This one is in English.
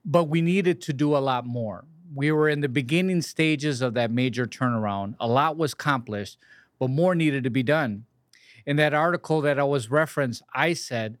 but we needed to do a lot more we were in the beginning stages of that major turnaround a lot was accomplished but more needed to be done. In that article that I was referenced, I said